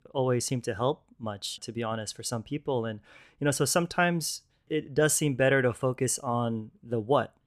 always seem to help much, to be honest, for some people. And, you know, so sometimes it does seem better to focus on the what,